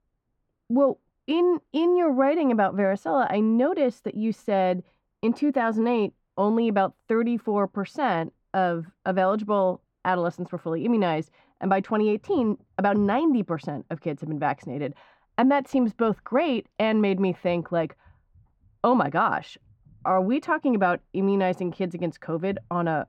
well in in your writing about varicella i noticed that you said in 2008 only about 34% of of eligible adolescents were fully immunized. And by 2018, about 90% of kids have been vaccinated. And that seems both great and made me think: like, oh my gosh, are we talking about immunizing kids against COVID on a,